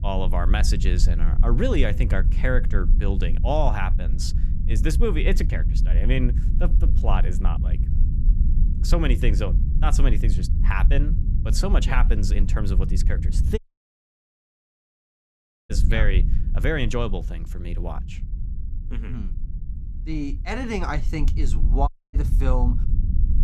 all of our messages and our are really, I think our character building all happens. Is this movie? It's a character study. I mean, the the plot is not like so many things don't not so many things just happen, but so much yeah. happens in terms of what these characters think is very, yeah. a very enjoyable thing for me to watch. mm mm-hmm. the editing i think is why the film